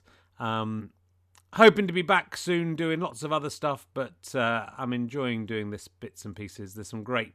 Um hoping to be back soon doing lots of other stuff, but uh, I'm enjoying doing this bits and pieces. There's some great